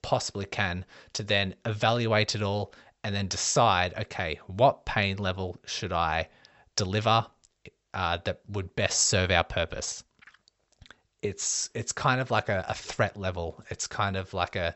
possibly can to then evaluate it all and then decide okay what pain level should I deliver uh, that would best serve our purpose it's it's kind of like a, a threat level it's kind of like a,